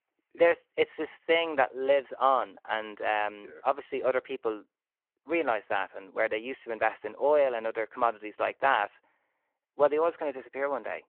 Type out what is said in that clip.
there's it's this thing that lives on, and um, yeah. obviously other people realize that. And where they used to invest in oil and other commodities like that, well, the oil's going to disappear one day,